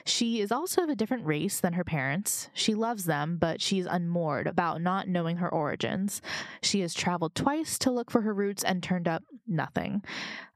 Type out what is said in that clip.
She is also of a different race than her parents. She loves them, but she is unmoored about not knowing her origins. She has traveled twice to look for her roots and turned up nothing.